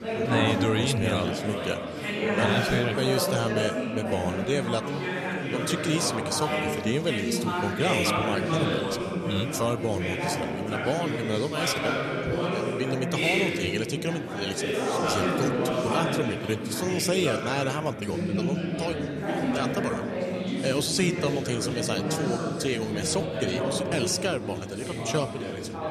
om Nej, är det in det? Om man alldeles för mycket men, nej, så men just det här med, med barn, och det är väl att De tycker i så mycket socker, för det är en väldigt stor konkurrens på marknaden där liksom mm. För barnmat och sådär. Jag menar barn, jag menar, de är ju såhär, de vet, vill de inte ha någonting eller tycker de inte det är liksom speciellt gott, då äter de ju inte. Och det är inte så att de säger, att nej det här var inte gott, utan de, tar, de vill inte äta bara och så, så hittar de någonting som är så två, tre gånger mer socker i och så älskar barnet det. Det är klart de köper det.